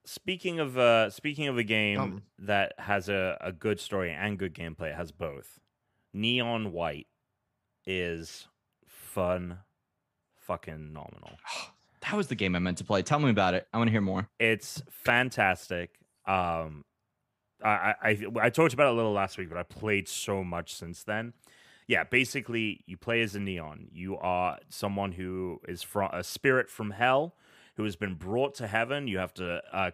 Speaking of uh speaking of a game um, that has a, a good story and good gameplay, it has both. Neon White is fun, fucking nominal. How is the game I meant to play? Tell me about it. I want to hear more. It's fantastic. Um, I, I I talked about it a little last week, but I played so much since then. Yeah, basically, you play as a neon. You are someone who is from a spirit from hell who has been brought to heaven. You have to uh,